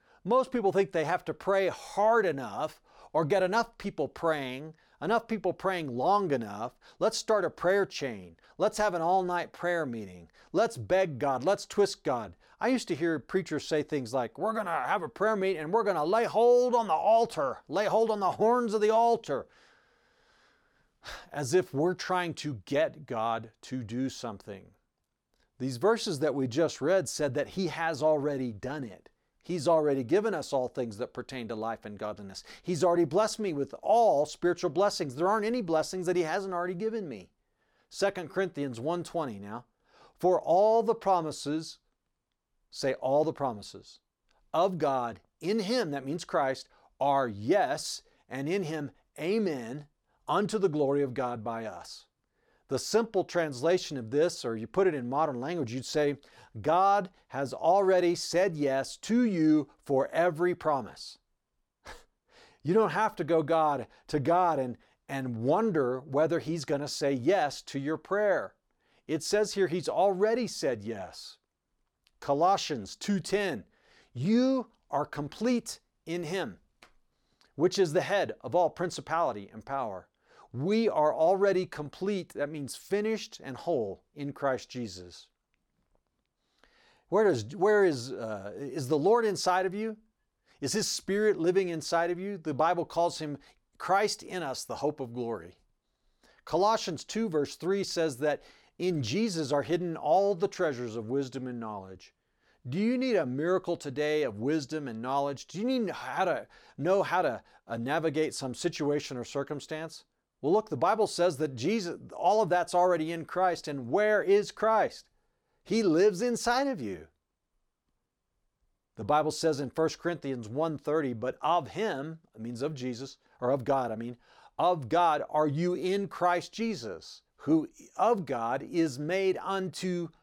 Most people think they have to pray hard enough or get enough people praying, enough people praying long enough. Let's start a prayer chain. Let's have an all-night prayer meeting. Let's beg God. Let's twist God. I used to hear preachers say things like, "We're going to have a prayer meeting and we're going to lay hold on the altar. Lay hold on the horns of the altar." as if we're trying to get god to do something these verses that we just read said that he has already done it he's already given us all things that pertain to life and godliness he's already blessed me with all spiritual blessings there aren't any blessings that he hasn't already given me 2 corinthians 1.20 now for all the promises say all the promises of god in him that means christ are yes and in him amen Unto the glory of God by us. The simple translation of this, or you put it in modern language, you'd say, God has already said yes to you for every promise. you don't have to go God to God and, and wonder whether He's going to say yes to your prayer. It says here He's already said yes. Colossians 2:10, "You are complete in Him, which is the head of all principality and power we are already complete that means finished and whole in christ jesus where, is, where is, uh, is the lord inside of you is his spirit living inside of you the bible calls him christ in us the hope of glory colossians 2 verse 3 says that in jesus are hidden all the treasures of wisdom and knowledge do you need a miracle today of wisdom and knowledge do you need how to know how to uh, navigate some situation or circumstance well look the bible says that jesus all of that's already in christ and where is christ he lives inside of you the bible says in 1 corinthians 1.30 but of him it means of jesus or of god i mean of god are you in christ jesus who of god is made unto